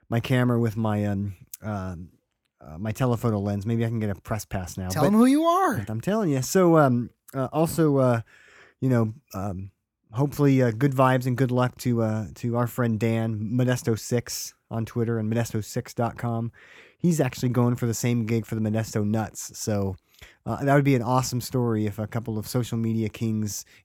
my camera with my um, uh, uh, my telephoto lens. Maybe I can get a press pass now. Tell but them who you are. I'm telling you. So um, uh, also. Uh, you know um, hopefully uh, good vibes and good luck to uh, to our friend dan modesto 6 on twitter and modesto 6.com he's actually going for the same gig for the modesto nuts so uh, that would be an awesome story if a couple of social media kings